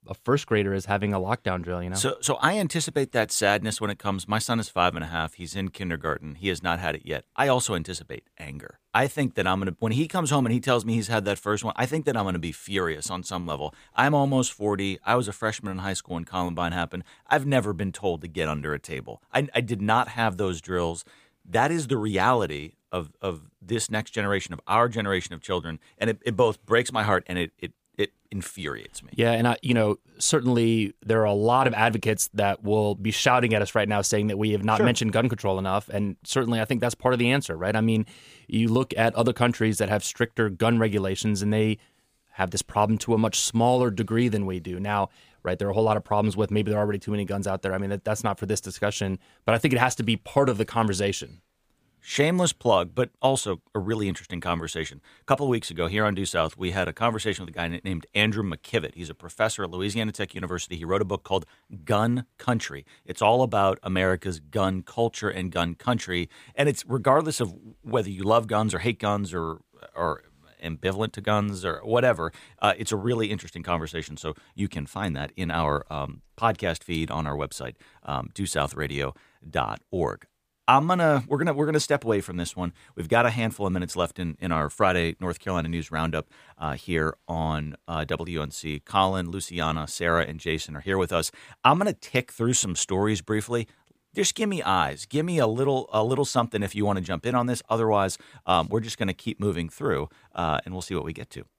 A first grader is having a lockdown drill, you know. So, so I anticipate that sadness when it comes. My son is five and a half. He's in kindergarten. He has not had it yet. I also anticipate anger. I think that I'm gonna when he comes home and he tells me he's had that first one. I think that I'm gonna be furious on some level. I'm almost forty. I was a freshman in high school when Columbine happened. I've never been told to get under a table. I I did not have those drills. That is the reality of of this next generation of our generation of children, and it it both breaks my heart and it, it. it infuriates me. Yeah. And, I, you know, certainly there are a lot of advocates that will be shouting at us right now saying that we have not sure. mentioned gun control enough. And certainly I think that's part of the answer, right? I mean, you look at other countries that have stricter gun regulations and they have this problem to a much smaller degree than we do. Now, right, there are a whole lot of problems with maybe there are already too many guns out there. I mean, that's not for this discussion, but I think it has to be part of the conversation. Shameless plug, but also a really interesting conversation. A couple of weeks ago here on Due South, we had a conversation with a guy named Andrew McKivitt. He's a professor at Louisiana Tech University. He wrote a book called Gun Country. It's all about America's gun culture and gun country. And it's regardless of whether you love guns or hate guns or are ambivalent to guns or whatever, uh, it's a really interesting conversation. So you can find that in our um, podcast feed on our website, um, due south I'm gonna. We're gonna. We're gonna step away from this one. We've got a handful of minutes left in in our Friday North Carolina news roundup uh, here on uh, WNC. Colin, Luciana, Sarah, and Jason are here with us. I'm gonna tick through some stories briefly. Just give me eyes. Give me a little, a little something. If you want to jump in on this, otherwise, um, we're just going to keep moving through, uh, and we'll see what we get to.